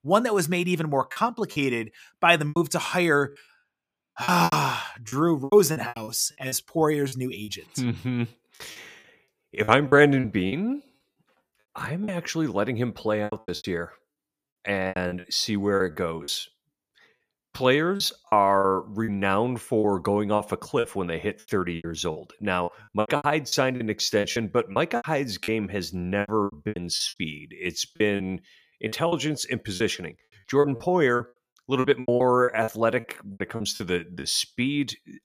One that was made even more complicated by the move to hire. Ah, Drew Rosenhaus as Poirier's new agent. Mm-hmm. If I'm Brandon Bean, I'm actually letting him play out this year and see where it goes. Players are renowned for going off a cliff when they hit 30 years old. Now, Micah Hyde signed an extension, but Micah Hyde's game has never been speed, it's been intelligence and positioning. Jordan Poirier little bit more athletic when it comes to the the speed